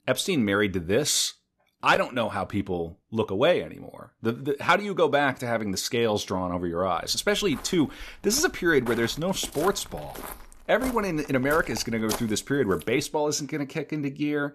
epstein married to this. I don't know how people look away anymore. The, the, how do you go back to having the scales drawn over your eyes? Especially, too, this is a period where there's no sports ball. Everyone in, in America is going to go through this period where baseball isn't going to kick into gear.